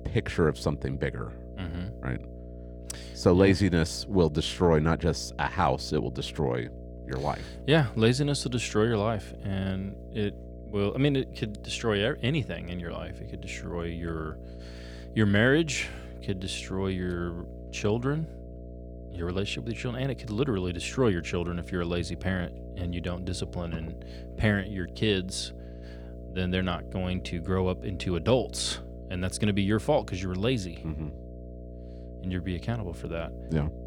picture of something bigger, mm-hmm. right? So laziness will destroy not just a house; it will destroy your life. Yeah, laziness will destroy your life, and it well i mean it could destroy anything in your life it could destroy your your marriage it could destroy your children your relationship with your children and it could literally destroy your children if you're a lazy parent and you don't discipline mm-hmm. and parent your kids then they're not going to grow up into adults and that's going to be your fault because you were lazy mm-hmm. and you'll be accountable for that